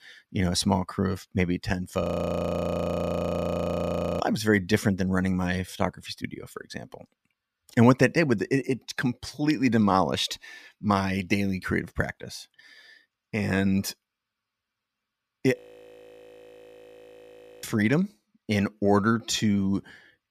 you know a small crew of maybe 10 folks lives is very different than running my photography studio for example and what that did was it completely demolished my daily creative practice, and it, freedom in order to